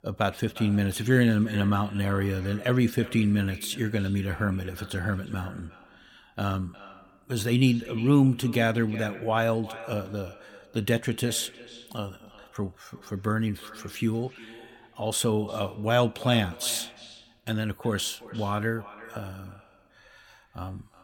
about 15 minutes. If you're in a, in a mountain area, then every 15 minutes, you're going to meet a hermit if it's a hermit mountain. Um, because they need a room to gather with that wild, uh, the, the detritus, uh, for, for, for burning, for fuel. Also, uh, wild plants. And then of course, water, uh, um.